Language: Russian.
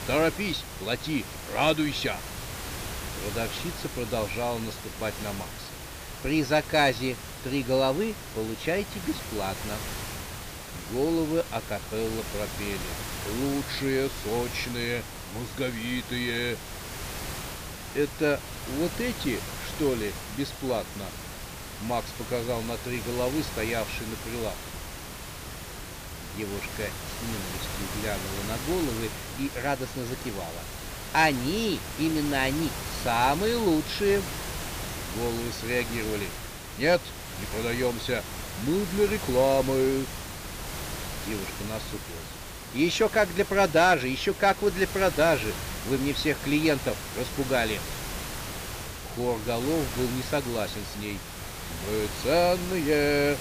«Торопись, плати, радуйся!» Продавщица продолжала наступать на Макса. «При заказе три головы получайте бесплатно». Головы Акапелла пропели. «Лучшие, сочные, мозговитые». «Это вот эти, что ли, бесплатно?» — Макс показал на три головы, стоявшие на прилавке. Девушка с ненавистью глянула на головы и радостно закивала. — Они, именно они, самые лучшие! — головы среагировали. — Нет, не продаемся. Мы для рекламы. Девушка насупилась. — Еще как для продажи, еще как вы для продажи. Вы мне всех клиентов распугали. Хор голов был не согласен с ней. Мы ценные,